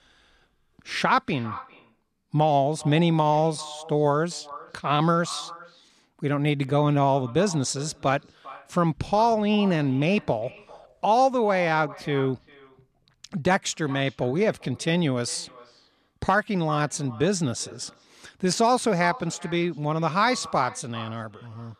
shopping malls, mini malls, stores, commerce. We don't need to go into all the businesses, but from Pauline and Maple all the way out to Dexter Maple, we have continuous. Parking lots and businesses. This also happens to be one of the high spots in Ann Arbor. Mm-hmm.